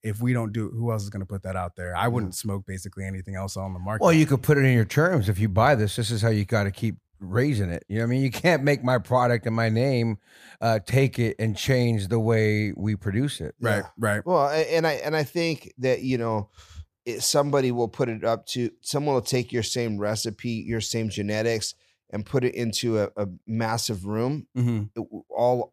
if we don't do it, who else is gonna put that out there? I wouldn't mm-hmm. smoke basically anything else on the market. Well, you could put it in your terms. If you buy this, this is how you gotta keep raising it. You know, what I mean, you can't make my product and my name uh, take it and change the way we produce it. Right. Yeah. Right. Well, and I and I think that you know. It, somebody will put it up to someone will take your same recipe your same genetics and put it into a, a massive room mm-hmm. it, all